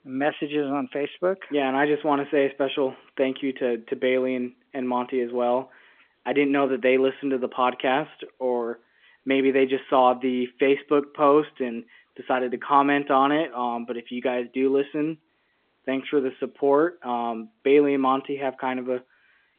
messages on Facebook. Yeah, and I just want to say a special thank you to to Bailey and, and Monty as well. I didn't know that they listened to the podcast or maybe they just saw the Facebook post and decided to comment on it. Um, but if you guys do listen, thanks for the support. Um Bailey and Monty have kind of a